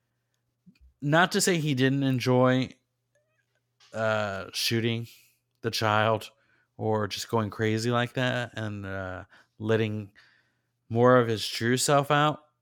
not to say he didn't enjoy, uh, shooting the child or just going crazy like that and uh, letting more of his true self out,